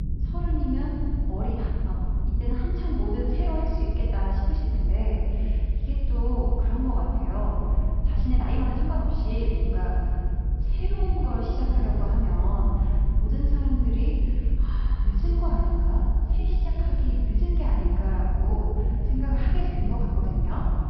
서른이면 어리다. 아, 이때는 한창 모든 새로 할수 있겠다 싶으실 텐데, 이게 또 그런 것 같아요. 자신의 나이와는 상관없이 뭔가 새로운 걸 시작하려고 하면 모든 사람들이, 아, 늦은 거 아닌가? 새 시작하기 늦은 게 아닐까라고 생각을 하게 되는 것 같거든요.